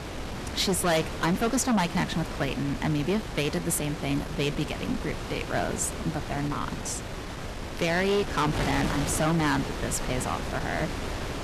She's like, I'm focused on my connection with Clayton and maybe if they did the same thing, they'd be getting the group date rose, but they're not. Very confident. I'm so mad that this pays off for her.